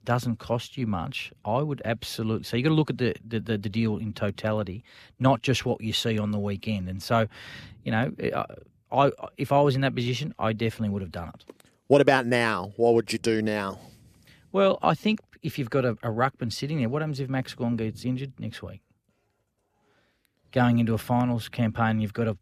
doesn't cost you much I would absolutely so you got to look at the the, the the deal in totality not just what you see on the weekend and so you know I, I if I was in that position I definitely would have done it What about now what would you do now well, I think if you've got a, a ruckman sitting there, what happens if Max Gombe gets injured next week, going into a finals campaign, you've got a